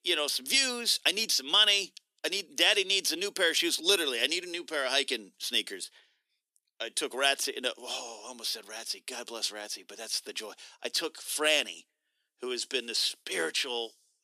you know, some views. I need some money. I need Daddy needs a new pair of shoes. Literally, I need a new pair of hiking sneakers. I took Ratsy. A, oh, I almost said Ratsy. God bless Ratsy. But that's the joy. I took Franny, who has been the spiritual